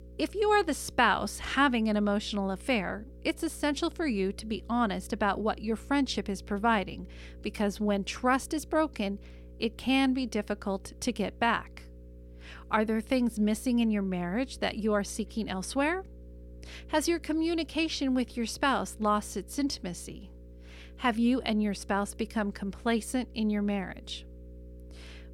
If you are the spouse having an emotional affair, it's essential for you to be honest about what your friendship is providing because when trust is broken, it can be difficult to get back. Are there things missing in your marriage that you are seeking elsewhere? Has your communication with your spouse lost its intimacy? Have you and your spouse become complacent in your marriage?